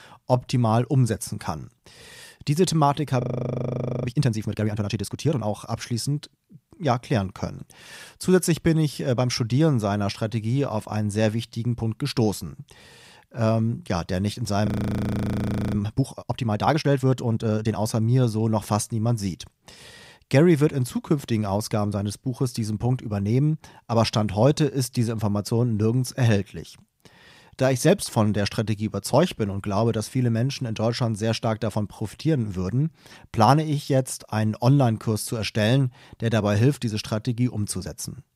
optimal umsetzen kann. Diese Thematik habe ich intensiv mit Gary Antonacci diskutiert und auch abschließend ja, klären können. Zusätzlich bin ich äh, beim Studieren seiner Strategie auf einen sehr wichtigen Punkt gestoßen, ähm, ja, der nicht in seinem Buch optimal dargestellt wird und äh, den außer mir so noch fast niemand sieht. Gary wird in zukünftigen Ausgaben seines Buches diesen Punkt übernehmen, aber stand heute ist diese Information nirgends erhältlich. Da ich selbst von der Strategie überzeugt bin und glaube, dass viele Menschen in Deutschland sehr stark davon profitieren würden, plane ich jetzt einen Online-Kurs zu erstellen, der dabei hilft, diese Strategie umzusetzen.